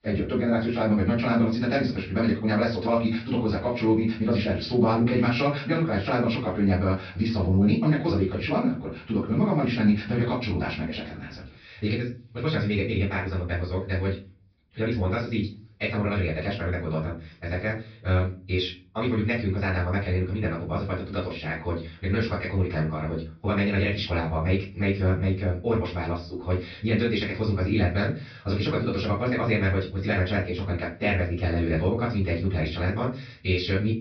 egy több generációs családban, vagy nagy családban, ott szinte természetes, hogyha bemegyek a konyhába, lesz ott valaki, tudok hozzá kapcsolódni, még az is lehet, hogy szóba állunk egymással. Ugye a nukleáris családban sokkal könnyebb visszavonulni, aminek hozadéka is van, mert akkor tudok önmagammal is lenni, de hogy a kapcsolódás meg esetleg nehezebb. Egyébként ez most bocsánat, hogy még egy, még egy ilyen párhuzamot behozok, de hogy, hogy amit mondasz, ez így egy számomra nagyon érdekes, mert hogy nem gondoltam ezekre. És amit mondjuk nekünk az Ádámmal meg kell élnünk a mindennapokban, az a fajta tudatosság, hogy nekünk nagyon sokat kell kommunikálnunk arra, hogy hova menjen a gyerek iskolába, melyik, melyik, melyik, orvost válasszuk, hogy milyen döntéseket hozunk az életben, azok is sokkal tudatosabbak, valószínűleg azért, mert hogy, hogy szivárvány családként sokkal inkább tervezni kell előre dolgokat, mint egy nukleáris családban, és mi